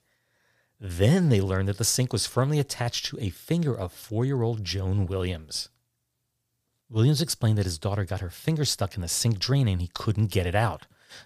Then they learned that the sink was firmly attached to a finger of 4-year-old Joan Williams. Williams explained that his daughter got her finger stuck in the sink drain and he couldn't get it out.